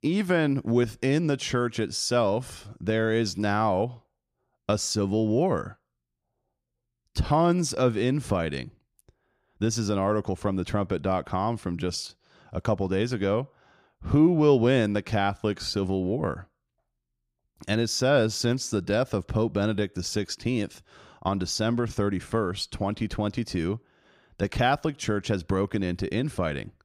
even within the church itself, there is now a civil war. Tons of infighting. This is an article from thetrumpet.com from just a couple days ago. Who will win the Catholic Civil War? And it says since the death of Pope Benedict XVI on December 31st, 2022, the Catholic Church has broken into infighting.